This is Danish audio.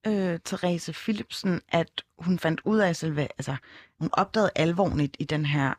øh, Therese Philipsen at hun fandt ud af selv, altså hun opdagede alvorligt i den her